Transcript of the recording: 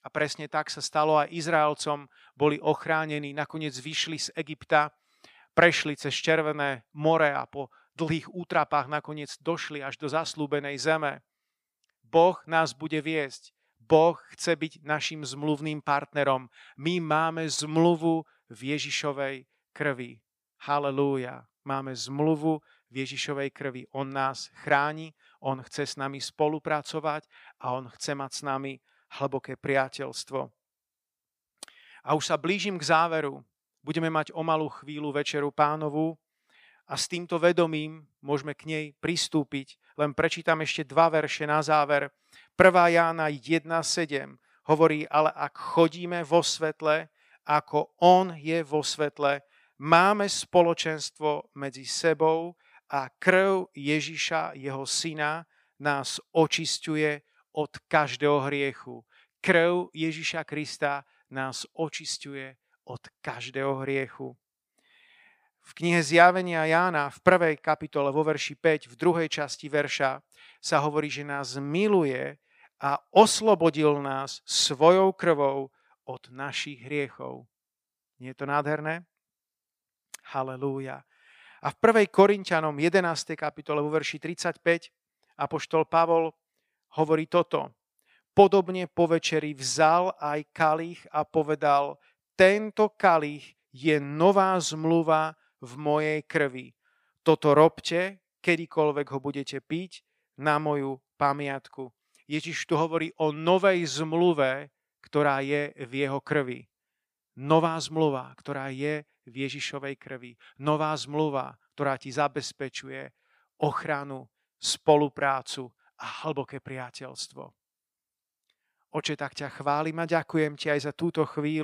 A presne tak sa stalo aj Izraelcom, boli ochránení, nakoniec vyšli z Egypta, prešli cez Červené more a po dlhých útrapách nakoniec došli až do zaslúbenej zeme. Boh nás bude viesť. Boh chce byť našim zmluvným partnerom. My máme zmluvu v Ježišovej krvi. Halelúja. Máme zmluvu v Ježišovej krvi. On nás chráni, on chce s nami spolupracovať a on chce mať s nami hlboké priateľstvo. A už sa blížim k záveru. Budeme mať o malú chvíľu večeru pánovu a s týmto vedomím môžeme k nej pristúpiť. Len prečítam ešte dva verše na záver. 1. Jána 1.7 hovorí, ale ak chodíme vo svetle, ako on je vo svetle, máme spoločenstvo medzi sebou a krv Ježiša, jeho syna, nás očisťuje od každého hriechu. Krv Ježíša Krista nás očisťuje od každého hriechu. V knihe Zjavenia Jána v prvej kapitole vo verši 5, v druhej časti verša sa hovorí, že nás miluje a oslobodil nás svojou krvou od našich hriechov. Nie je to nádherné? Halelúja. A v 1. Korintianom 11. kapitole vo verši 35 a poštol Pavol Hovorí toto. Podobne po večeri vzal aj kalich a povedal, tento kalich je nová zmluva v mojej krvi. Toto robte, kedykoľvek ho budete piť, na moju pamiatku. Ježiš tu hovorí o novej zmluve, ktorá je v jeho krvi. Nová zmluva, ktorá je v Ježišovej krvi. Nová zmluva, ktorá ti zabezpečuje ochranu, spoluprácu a hlboké priateľstvo. Oče, tak ťa chválim a ďakujem ti aj za túto